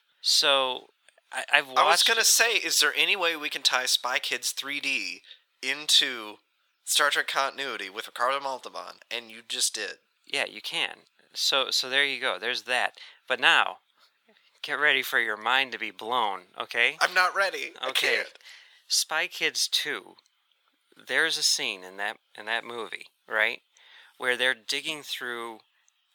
So I, I've watched I was gonna it. say, is there any way we can tie Spy Kids 3D into Star Trek continuity with Ricardo Maltaban? And you just did. Yeah, you can. So so there you go. There's that. But now get ready for your mind to be blown, okay? I'm not ready. Okay. I can't spy kids 2, there's a scene in that in that movie right where they're digging through